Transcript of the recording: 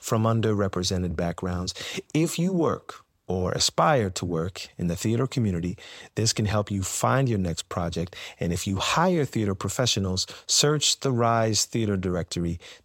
from underrepresented backgrounds. If you work or aspire to work in the theater community, this can help you find your next project. And if you hire theater professionals, search the Rise Theater directory